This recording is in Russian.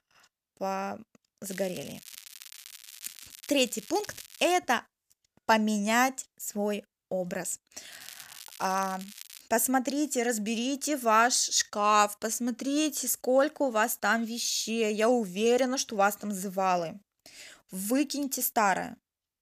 загорели. По... Третий пункт – это поменять свой образ. Посмотрите, разберите ваш шкаф, посмотрите, сколько у вас там вещей. Я уверена, что у вас там завалы, Выкиньте старое.